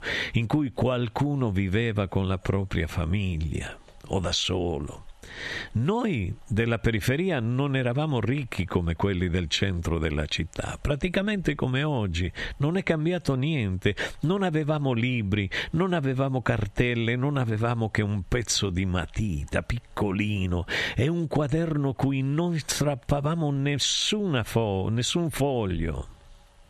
in cui qualcuno viveva con la propria famiglia o da solo. Noi della periferia non eravamo ricchi come quelli del centro della città, praticamente come oggi, non è cambiato niente, non avevamo libri, non avevamo cartelle, non avevamo che un pezzo di matita piccolino e un quaderno cui non strappavamo nessuna fo- nessun foglio,